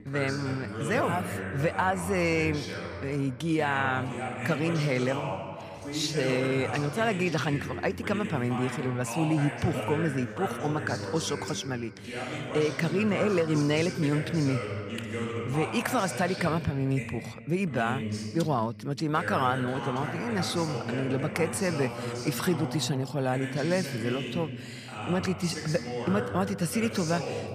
והם זהו, ואז eh, הגיעה קרין הלר. שאני רוצה להגיד לך, אני כבר הייתי כמה פעמים ביחידו ועשו לי היפוך, קוראים לזה היפוך או מכת או שוק חשמלי. קרין אלר היא מנהלת מיון פנימי, והיא כבר עשתה לי כמה פעמים היפוך, והיא באה, היא רואה אותי, אמרתי, מה קרה, נורית? אמרתי, הנה שוב, אני לא בקצב, והפחידו אותי שאני יכולה להתעלף, וזה לא טוב. היא אומרת לי, ו... אם את אמרתי, תעשי לי טובה,